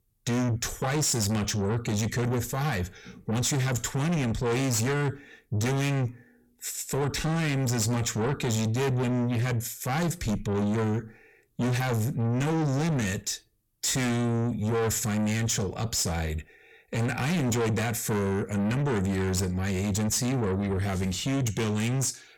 do twice as much work as you could with five. Once you have 20 employees, you're doing four times as much work as you did when you had five people. You're, you have no limit to your financial upside. And I enjoyed that for a number of years at my agency where we were having huge billings